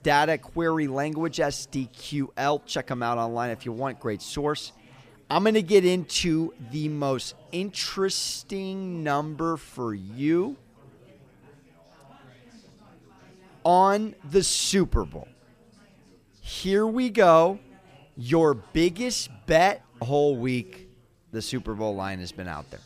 Data Query Language, SDQL. Check them out online if you want. Great source. I'm going to get into the most interesting number for you on the Super Bowl. Here we go. Your biggest bet whole week the Super Bowl line has been out